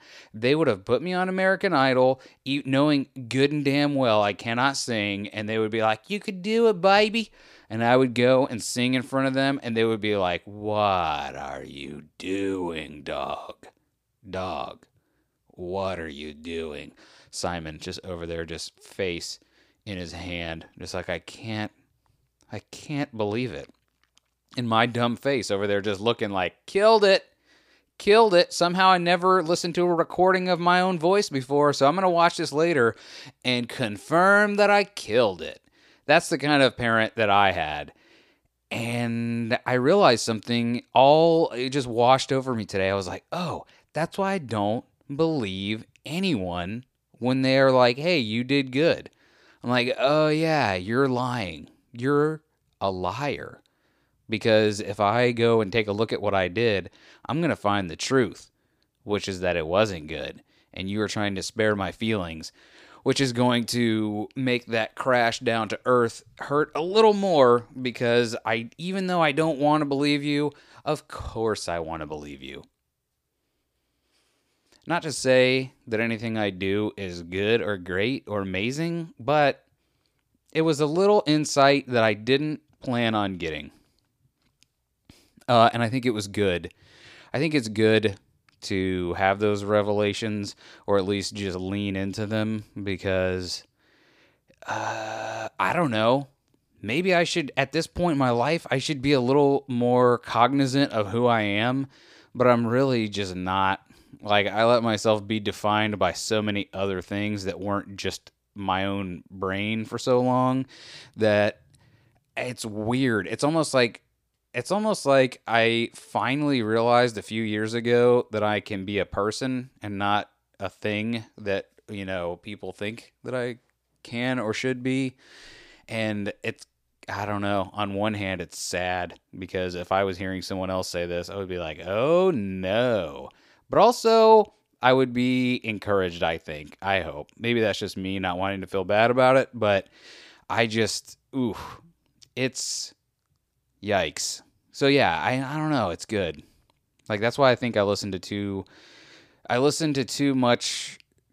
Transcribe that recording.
they would have put me on american idol eat, knowing good and damn well i cannot sing and they would be like you could do it baby and I would go and sing in front of them, and they would be like, What are you doing, dog? Dog, what are you doing? Simon just over there, just face in his hand, just like, I can't, I can't believe it. In my dumb face over there, just looking like, killed it, killed it. Somehow I never listened to a recording of my own voice before, so I'm gonna watch this later and confirm that I killed it that's the kind of parent that i had and i realized something all it just washed over me today i was like oh that's why i don't believe anyone when they're like hey you did good i'm like oh yeah you're lying you're a liar because if i go and take a look at what i did i'm going to find the truth which is that it wasn't good and you were trying to spare my feelings which is going to make that crash down to earth hurt a little more because I, even though I don't want to believe you, of course I want to believe you. Not to say that anything I do is good or great or amazing, but it was a little insight that I didn't plan on getting. Uh, and I think it was good. I think it's good to have those revelations or at least just lean into them because uh, i don't know maybe i should at this point in my life i should be a little more cognizant of who i am but i'm really just not like i let myself be defined by so many other things that weren't just my own brain for so long that it's weird it's almost like it's almost like I finally realized a few years ago that I can be a person and not a thing that, you know, people think that I can or should be. And it's, I don't know. On one hand, it's sad because if I was hearing someone else say this, I would be like, oh no. But also, I would be encouraged, I think. I hope. Maybe that's just me not wanting to feel bad about it, but I just, ooh, it's. Yikes! So yeah, I I don't know. It's good, like that's why I think I listen to too, I listen to too much,